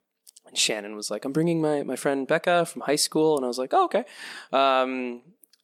And Shannon was like, I'm bringing my, my friend Becca from high school. And I was like, oh, okay. Um,